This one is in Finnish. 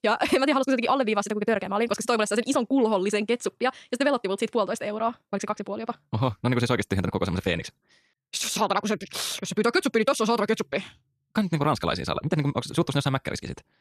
ja en mä tiedä, haluaisiko se jotenkin alleviivaa sitä, kuinka törkeä mä olin, koska se toi mulle se on sen ison kulhollisen ketsuppia. Ja sitten velotti mulle siitä puolitoista euroa, vaikka se kaksi puoli jopa. Oho, no niin kuin se siis oikeasti tyhjentänyt koko semmoisen feeniks. Se saatana, kun se, jos se pyytää ketsuppia, niin tässä on saatana ketsuppi. Kai niin ranskalaisiin saa olla. Miten niin kuin, onks, suuttus kuin, onko suuttuu sinne jossain mäkkäriski